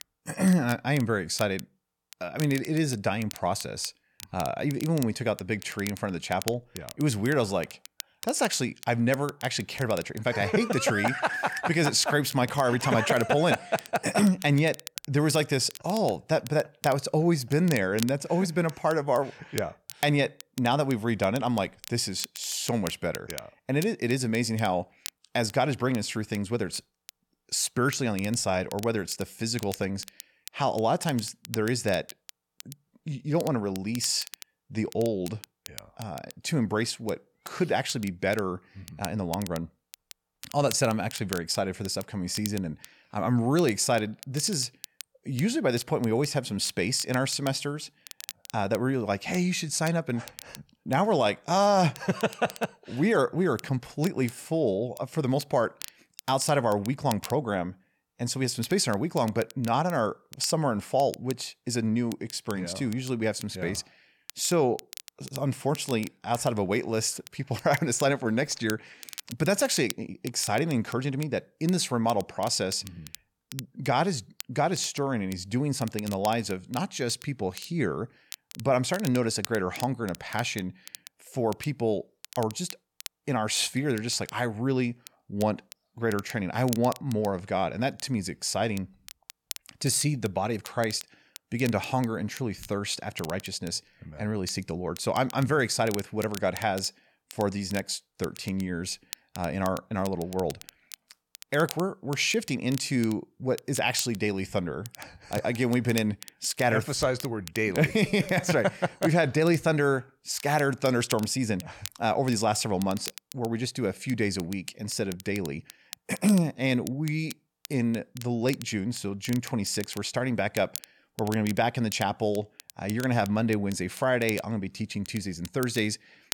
I am very excited. I mean, it, it is a dying process. Uh, even when we took out the big tree in front of the chapel, yeah. it was weird. I was like, that's actually, I've never actually cared about the tree. In fact, I hate the tree because it scrapes my car every time I try to pull in. and yet, there was like this oh that that that's always been there and that's always been a part of our yeah and yet now that we've redone it i'm like this is so much better yeah and it is, it is amazing how as god is bringing us through things whether it's spiritually on the inside or whether it's the physical things how a lot of times there is that you don't want to release the old yeah. uh, to embrace what could actually be better mm-hmm. uh, in the long run all that said i'm actually very excited for this upcoming season and i'm really excited this is Usually by this point we always have some space in our semesters uh, that we're really like hey you should sign up and now we're like ah uh, we are we are completely full for the most part outside of our week long program and so we have some space in our week long but not in our summer and fall which is a new experience yeah. too usually we have some space yeah. so unfortunately outside of a wait list people are having to sign up for next year but that's actually exciting and encouraging to me that in this remodel process. Mm-hmm. God is, God is stirring and he's doing something in the lives of not just people here, but I'm starting to notice a greater hunger and a passion for people or just in our sphere. They're just like, I really want greater training. I want more of God. And that to me is exciting to see the body of Christ begin to hunger and truly thirst after righteousness Amen. and really seek the Lord. So I'm, I'm very excited with whatever God has for these next 13 years uh, in our in our little world. Eric, we're we're shifting into what is actually daily thunder. Again, we've been in scattered. Emphasize the word daily. yeah, that's right. We've had daily thunder, scattered thunderstorm season uh, over these last several months, where we just do a few days a week instead of daily. and we in the late June, so June 26, we're starting back up. Where we're going to be back in the chapel. Uh, you're going to have Monday, Wednesday, Friday. I'm going to be teaching Tuesdays and Thursdays,